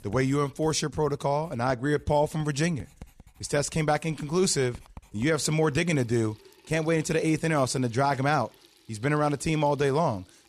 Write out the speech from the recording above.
the way you enforce your protocol, and I agree with Paul from Virginia. His test came back inconclusive. And you have some more digging to do. Can't wait until the eighth inning or something to drag him out. He's been around the team all day long.